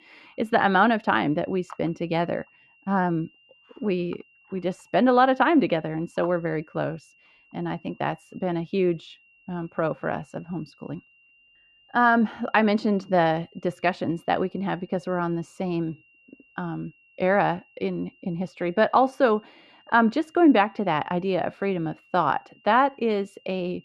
It's the amount of time that we spend together. Um, We, we just spend a lot of time together and so we're very close and i think that's been a huge um, pro for us of homeschooling um, i mentioned the discussions that we can have because we're on the same um, era in, in history but also um, just going back to that idea of freedom of thought that is a